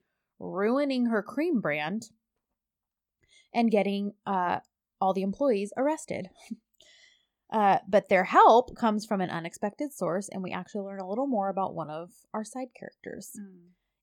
ruining her cream brand and getting uh, all the employees arrested uh, but their help comes from an unexpected source and we actually learn a little more about one of our side characters mm.